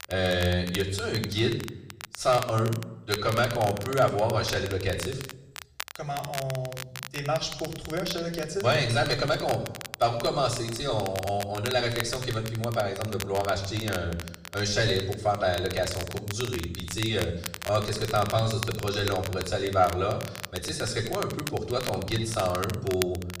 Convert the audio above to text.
y a tu un guide 101 de comment qu'on peut avoir un chalet locatif? Comment on démarche pour trouver un chalet locatif? Oui, exact, mais comment qu'on... Par où commencer? On, on, on a la réflexion, Kevin, puis moi, par exemple, de vouloir acheter un, un chalet pour faire de la location courte durée. Puis tu sais, euh, oh, qu'est-ce que tu en penses de ce projet-là? On pourrait aller vers là. Mais tu sais, ça serait quoi un peu pour toi ton guide 101 pour...